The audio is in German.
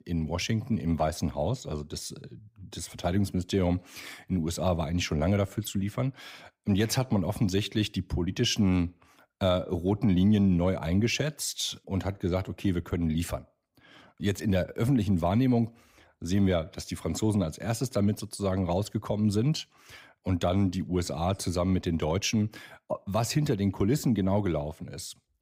in Washington, im Weißen Haus. Also das, das Verteidigungsministerium in den USA war eigentlich schon lange dafür zu liefern. Und jetzt hat man offensichtlich die politischen... Roten Linien neu eingeschätzt und hat gesagt, okay, wir können liefern. Jetzt in der öffentlichen Wahrnehmung sehen wir, dass die Franzosen als erstes damit sozusagen rausgekommen sind und dann die USA zusammen mit den Deutschen. Was hinter den Kulissen genau gelaufen ist,